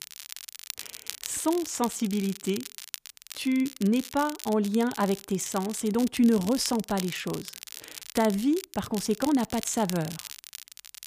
sensibilité, tu n'es pas en lien avec tes sens et donc tu ne ressens pas les choses. Ta vie par conséquent n'a pas de saveur.